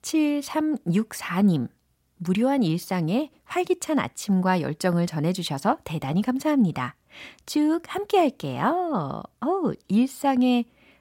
7364님, 무료한 일상에 활기찬 아침과 열정을 전해주셔서 대단히 감사합니다. 쭉 함께할게요. 일상에